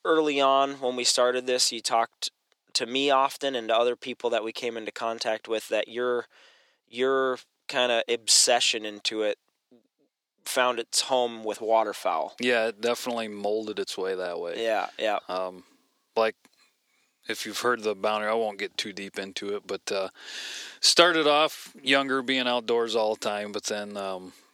early on when we started this you talked to me often and to other people that we came into contact with that your your kind of obsession into it found its home with waterfowl yeah it definitely molded its way that way yeah yeah um like if you've heard of the boundary i won't get too deep into it but uh started off younger being outdoors all the time but then um